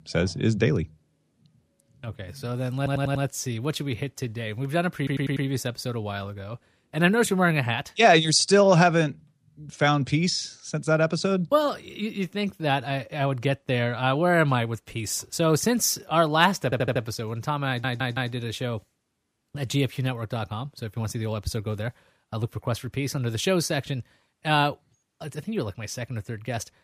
says, is daily. Okay, so then let's see. What should we hit today? We've done a previous episode a while ago, and I noticed you're wearing a hat. Yeah, you still haven't found peace since that episode? Well, you, you think that I, I would get there. Uh, where am I with peace? So, since our last episode, when Tom and I did a show at gfqnetwork.com, so if you want to see the old episode, go there. I look for Quest for Peace under the show section. Uh, I think you're like my second or third guest.